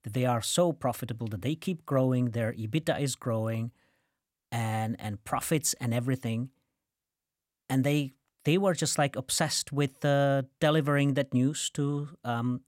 that they are so profitable that they keep growing, their EBITDA is growing, and and profits and everything, and they they were just like obsessed with uh, delivering that news to um